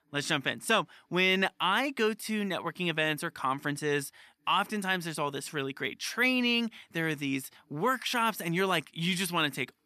Let's jump in. So, when I go to networking events or conferences, oftentimes there's all this really great training, there are these workshops, and you're like, you just want to take